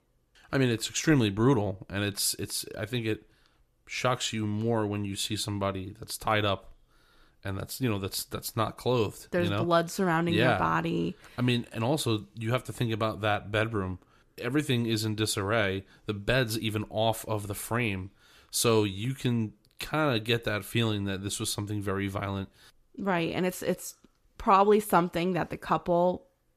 I mean it's extremely brutal and it's it's I think it shocks you more when you see somebody that's tied up and that's you know, that's that's not clothed. There's you know? blood surrounding yeah. your body. I mean, and also you have to think about that bedroom. Everything is in disarray. The bed's even off of the frame, so you can kind of get that feeling that this was something very violent right and it's it's probably something that the couple